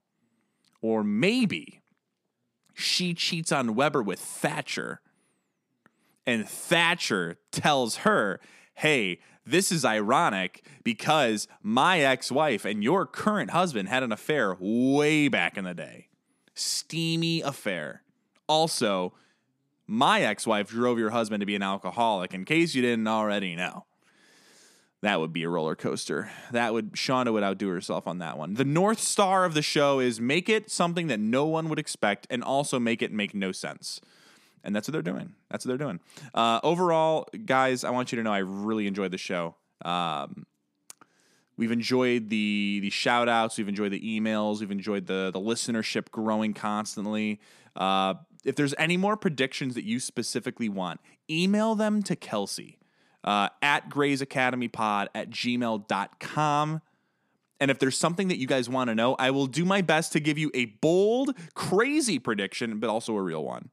Or maybe she cheats on Weber with Thatcher. And Thatcher tells her, hey, this is ironic because my ex wife and your current husband had an affair way back in the day. Steamy affair. Also, my ex-wife drove your husband to be an alcoholic in case you didn't already know. That would be a roller coaster. That would Shonda would outdo herself on that one. The north star of the show is make it something that no one would expect and also make it make no sense. And that's what they're doing. That's what they're doing. Uh, overall guys, I want you to know I really enjoyed the show. Um, we've enjoyed the the shout outs, we've enjoyed the emails, we've enjoyed the the listenership growing constantly. Uh if there's any more predictions that you specifically want email them to kelsey uh, at graysacademypod at gmail.com and if there's something that you guys want to know i will do my best to give you a bold crazy prediction but also a real one